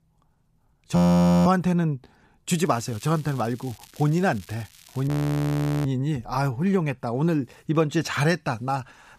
저한테는 주지 마세요. 저한테는 말고 본인한테. 본인이 아 훌륭했다 오늘 이번 주에 잘했다 나나